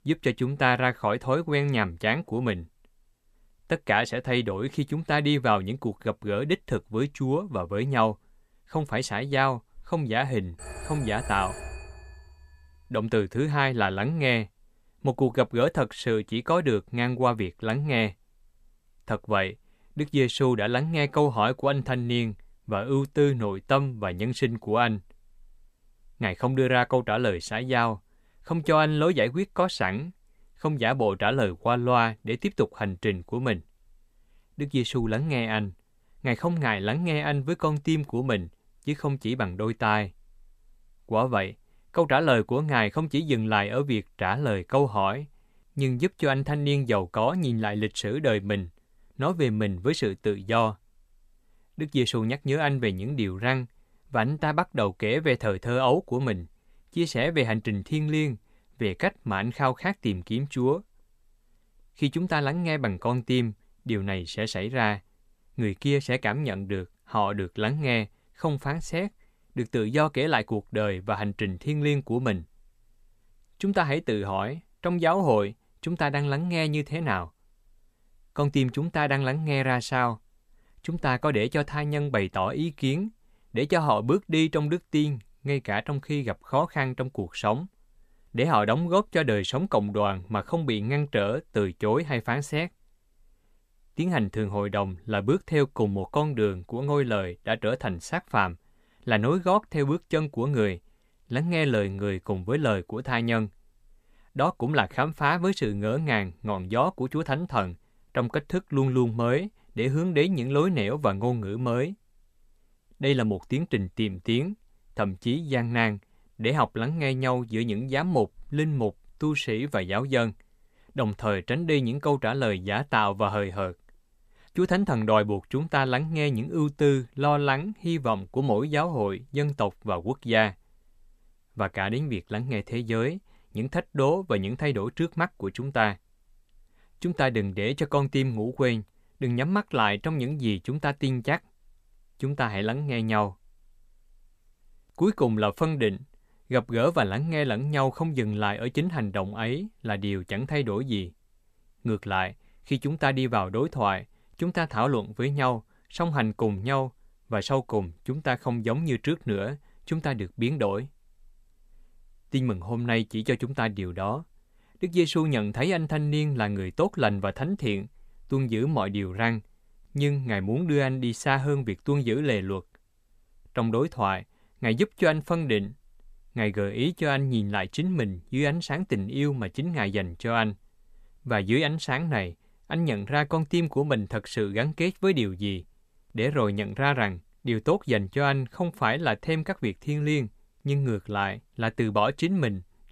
giúp cho chúng ta ra khỏi thói quen nhàm chán của mình. Tất cả sẽ thay đổi khi chúng ta đi vào những cuộc gặp gỡ đích thực với Chúa và với nhau, không phải xã giao, không giả hình, không giả tạo. Động từ thứ hai là lắng nghe. Một cuộc gặp gỡ thật sự chỉ có được ngang qua việc lắng nghe. Thật vậy, Đức Giêsu đã lắng nghe câu hỏi của anh thanh niên và ưu tư nội tâm và nhân sinh của anh. Ngài không đưa ra câu trả lời xã giao, không cho anh lối giải quyết có sẵn, không giả bộ trả lời qua loa để tiếp tục hành trình của mình. Đức Giêsu lắng nghe anh. Ngài không ngại lắng nghe anh với con tim của mình, chứ không chỉ bằng đôi tai. Quả vậy, câu trả lời của Ngài không chỉ dừng lại ở việc trả lời câu hỏi, nhưng giúp cho anh thanh niên giàu có nhìn lại lịch sử đời mình nói về mình với sự tự do. Đức giê -xu nhắc nhớ anh về những điều răng và anh ta bắt đầu kể về thời thơ ấu của mình, chia sẻ về hành trình thiên liêng, về cách mà anh khao khát tìm kiếm Chúa. Khi chúng ta lắng nghe bằng con tim, điều này sẽ xảy ra. Người kia sẽ cảm nhận được họ được lắng nghe, không phán xét, được tự do kể lại cuộc đời và hành trình thiên liêng của mình. Chúng ta hãy tự hỏi, trong giáo hội, chúng ta đang lắng nghe như thế nào? con tim chúng ta đang lắng nghe ra sao chúng ta có để cho tha nhân bày tỏ ý kiến để cho họ bước đi trong đức tin ngay cả trong khi gặp khó khăn trong cuộc sống để họ đóng góp cho đời sống cộng đoàn mà không bị ngăn trở từ chối hay phán xét tiến hành thường hội đồng là bước theo cùng một con đường của ngôi lời đã trở thành xác phạm là nối gót theo bước chân của người lắng nghe lời người cùng với lời của tha nhân đó cũng là khám phá với sự ngỡ ngàng ngọn gió của chúa thánh thần trong cách thức luôn luôn mới để hướng đến những lối nẻo và ngôn ngữ mới. Đây là một tiến trình tìm tiến, thậm chí gian nan, để học lắng nghe nhau giữa những giám mục, linh mục, tu sĩ và giáo dân, đồng thời tránh đi những câu trả lời giả tạo và hời hợt. Chúa Thánh thần đòi buộc chúng ta lắng nghe những ưu tư, lo lắng, hy vọng của mỗi giáo hội, dân tộc và quốc gia, và cả đến việc lắng nghe thế giới, những thách đố và những thay đổi trước mắt của chúng ta. Chúng ta đừng để cho con tim ngủ quên, đừng nhắm mắt lại trong những gì chúng ta tin chắc. Chúng ta hãy lắng nghe nhau. Cuối cùng là phân định. Gặp gỡ và lắng nghe lẫn nhau không dừng lại ở chính hành động ấy là điều chẳng thay đổi gì. Ngược lại, khi chúng ta đi vào đối thoại, chúng ta thảo luận với nhau, song hành cùng nhau, và sau cùng chúng ta không giống như trước nữa, chúng ta được biến đổi. Tin mừng hôm nay chỉ cho chúng ta điều đó. Đức Giêsu nhận thấy anh thanh niên là người tốt lành và thánh thiện, tuân giữ mọi điều răn, nhưng Ngài muốn đưa anh đi xa hơn việc tuân giữ lề luật. Trong đối thoại, Ngài giúp cho anh phân định, Ngài gợi ý cho anh nhìn lại chính mình dưới ánh sáng tình yêu mà chính Ngài dành cho anh. Và dưới ánh sáng này, anh nhận ra con tim của mình thật sự gắn kết với điều gì, để rồi nhận ra rằng điều tốt dành cho anh không phải là thêm các việc thiêng liêng, nhưng ngược lại là từ bỏ chính mình,